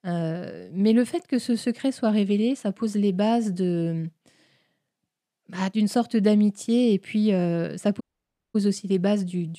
mais le fait que ce secret soit révélé, ça pose les bases de, bah, d'une sorte d'amitié et puis euh, ça pose aussi les bases du,